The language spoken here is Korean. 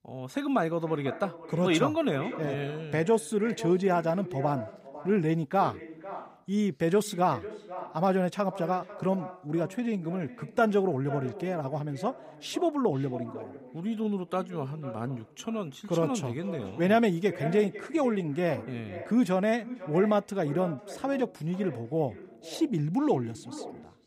세금 많이 걷어버리겠다. 그렇죠. 뭐 이런 거네요. 배조스를 그러니까 예. 저지하자는 법안을 내니까 이 배조스가 아마존의 창업자가 그럼 우리가 최저임금을 극단적으로 올려버릴게라고 하면서 15불로 올려버린 거야. 우리 돈으로 따지면 한 16,000원, 7,000원 그렇죠. 되겠네요. 왜냐하면 이게 굉장히 크게 올린 게그 예. 전에 월마트가 이런 사회적 분위기를 보고. 11불로 올렸었습니다.